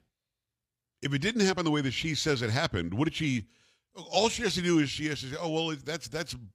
If it didn't happen the way that she says it happened, what did she? All she has to do is she has to say, "Oh, well, that's that's